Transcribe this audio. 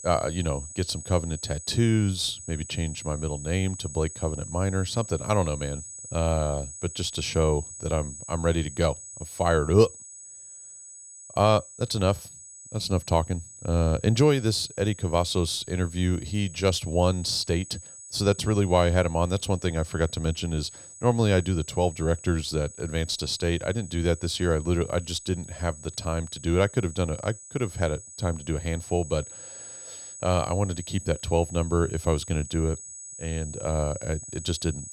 Uh, you know get some covenant tattoos maybe change my middle name to Blake Covenant Minor, something i don't know man uh, but just to show that i'm i'm ready to go i'm fired up uh that's enough that's enough talking uh, enjoy this Eddie Cavazos interview he just won state so that's really why i had him on that's one thing i forgot to mention is normally i do the 12 directors that advanced to state i didn't do that this year i literally i just didn't have the time to do it i could have done a, i could have had a time to do a handful but uh, I wanted to keep that twelve number if I was going to do it, and uh, I, it just didn't